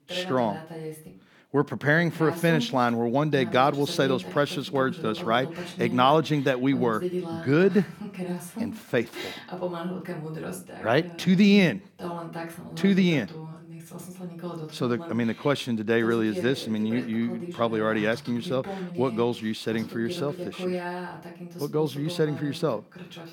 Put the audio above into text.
strong. We're preparing for a finish line where one day God will say those precious words to us, right? Acknowledging that we were good and faithful, right? To the end. To the end. So, the, I mean, the question today really is this I mean, you're you probably are already asking yourself, what goals are you setting for yourself this year? What goals are you setting for yourself?